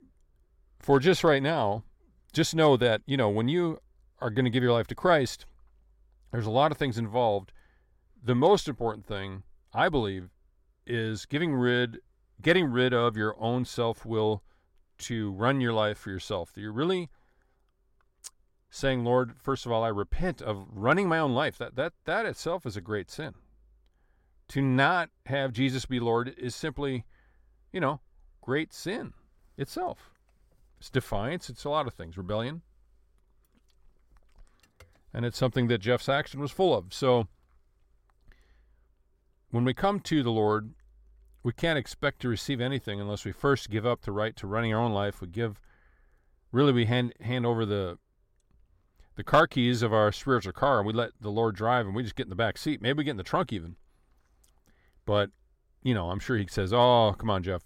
for just right now, just know that you know when you are going to give your life to Christ. There's a lot of things involved. The most important thing I believe is giving rid, getting rid of your own self will to run your life for yourself. You're really saying, Lord, first of all, I repent of running my own life. That that that itself is a great sin. To not have Jesus be Lord is simply, you know, great sin itself. It's defiance. It's a lot of things. Rebellion. And it's something that Jeff's action was full of. So when we come to the Lord, we can't expect to receive anything unless we first give up the right to running our own life. We give, really, we hand, hand over the the car keys of our spiritual car. and We let the Lord drive, and we just get in the back seat. Maybe we get in the trunk even. But you know, I'm sure He says, "Oh, come on, Jeff,